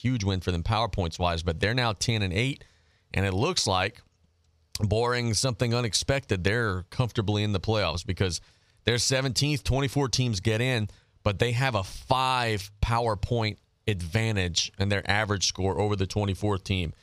win for them powerpoints wise, but they're now ten and eight, and it looks like, boring something unexpected. They're comfortably in the playoffs because they're seventeenth. Twenty four teams get in, but they have a five power point advantage and their average score over the twenty fourth team.